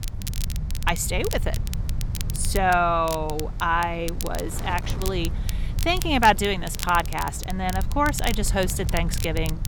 I stay with it. So I was actually thinking about doing this podcast, and then of course I just hosted Thanksgiving.